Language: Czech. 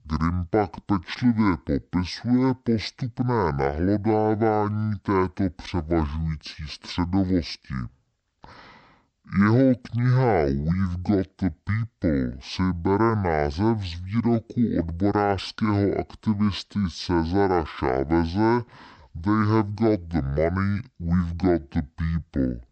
Grimm pak pečlivě popisuje postupné nahlodávání této převažující středovosti. Jeho kniha We've Got the People si bere název z výroku odborářského aktivisty Cezara Cháveze They have got the money, we've got the people.